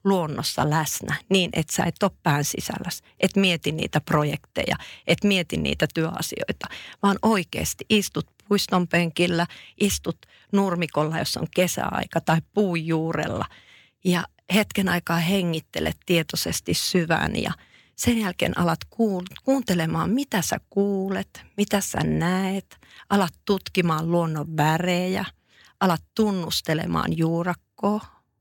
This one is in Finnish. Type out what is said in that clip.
luonnossa läsnä niin, että sä et ole sisällä, et mieti niitä projekteja, et mieti niitä työasioita, vaan oikeasti istut puiston penkillä, istut nurmikolla, jossa on kesäaika tai juurella. ja Hetken aikaa hengittele tietoisesti syvään ja sen jälkeen alat kuuntelemaan, mitä sä kuulet, mitä sä näet. Alat tutkimaan luonnon värejä. Alat tunnustelemaan juurakkoa